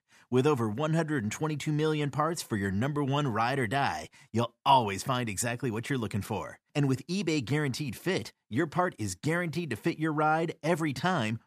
With over 122 million parts for your number one ride or die, you'll always find exactly what you're looking for. And with eBay Guaranteed Fit, your part is guaranteed to fit your ride every time